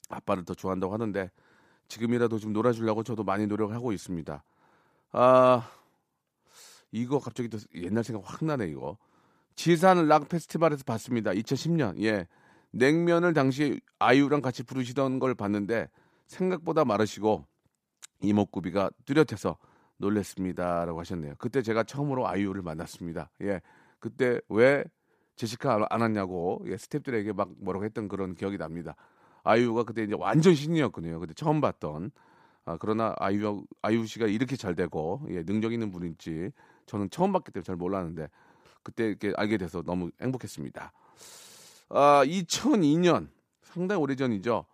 아빠를 더 좋아한다고 하는데 지금이라도 좀 지금 놀아 주려고 저도 많이 노력을 하고 있습니다. 아. 이거 갑자기 또 옛날 생각 확 나네, 이거. 지산락 페스티벌에서 봤습니다. 2010년. 예. 냉면을 당시 아이유랑 같이 부르시던 걸 봤는데 생각보다 마르시고 이목구비가 뚜렷해서 놀랬습니다라고 하셨네요. 그때 제가 처음으로 아이유를 만났습니다. 예. 그때 왜 제시카 안왔냐고 안 예, 스태프들에게 막 뭐라고 했던 그런 기억이 납니다. 아이유가 그때 이제 완전 신이었거든요 근데 처음 봤던 아 그러나 아이유 씨가 이렇게 잘 되고 예, 능력 있는 분인지 저는 처음 봤기 때문에 잘 몰랐는데 그때 이렇게 알게 돼서 너무 행복했습니다. 아, 2002년 상당히 오래 전이죠.